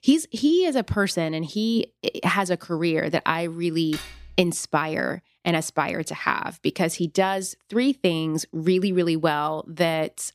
he's he is a person and he has a career that i really inspire and aspire to have because he does three things really really well that